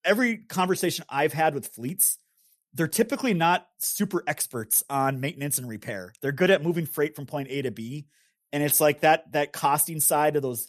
every conversation i've had with fleets they're typically not super experts on maintenance and repair. They're good at moving freight from point A to B. And it's like that, that costing side of those,